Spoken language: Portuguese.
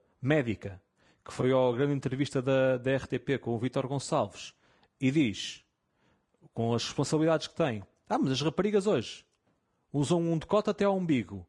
médica que foi ao grande entrevista da, da RTP com o Vítor Gonçalves e diz. Com as responsabilidades que têm. Ah, mas as raparigas hoje usam um decote até ao umbigo,